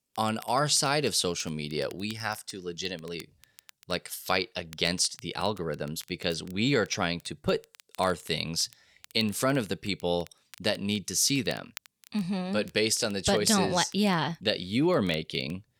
on our side of social media we have to legitimately like fight against the algorithms because we are trying to put our things in front of the people that need to see them mm-hmm. but based on the choices li- yeah. that you are making